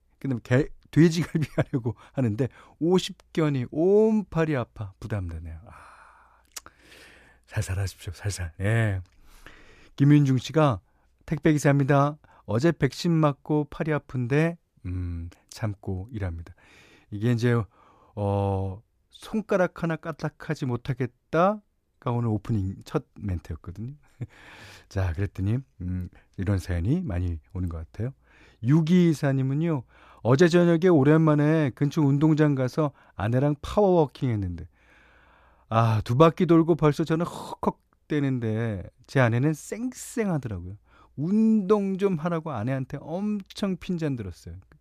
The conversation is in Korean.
근데 개 돼지갈비 하려고 하는데, 50견이 온 팔이 아파 부담되네요. 아, 살살 하십시오 살살. 예, 김윤중 씨가 택배기사입니다. 어제 백신 맞고 팔이 아픈데, 음, 참고 일합니다. 이게 이제, 어, 손가락 하나 까딱하지 못하겠다. 가 오늘 오프닝 첫 멘트였거든요. 자, 그랬더니, 음, 이런 사연이 많이 오는 것 같아요. 624 님은요. 어제 저녁에 오랜만에 근처 운동장 가서 아내랑 파워워킹 했는데 아두 바퀴 돌고 벌써 저는 헉헉대는데 제 아내는 쌩쌩하더라고요. 운동 좀 하라고 아내한테 엄청 핀잔 들었어요.